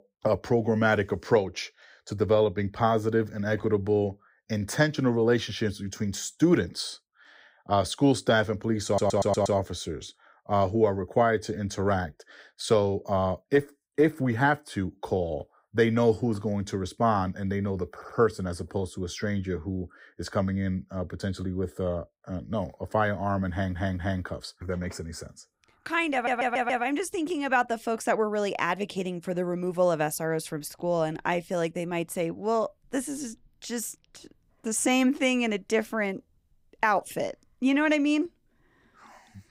a programmatic approach to developing positive and equitable intentional relationships between students, uh, school staff and police officers, uh, who are required to interact. So, uh, if, if we have to call, they know who's going to respond and they know the person as opposed to a stranger who is coming in uh, potentially with a uh, uh, no a firearm and handcuffs if that makes any sense kind of i'm just thinking about the folks that were really advocating for the removal of sros from school and i feel like they might say well this is just the same thing in a different outfit you know what i mean